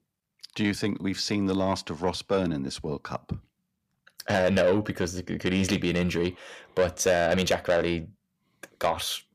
Do you think we've seen the last of Ross Byrne in this World Cup? Uh, no, because it could easily be an injury. But uh, I mean, Jack Crowley got,